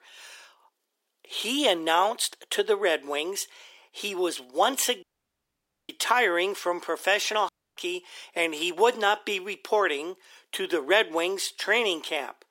He announced to the Red Wings he was once again retiring from professional hockey and he would not be reporting to the Red Wings training camp.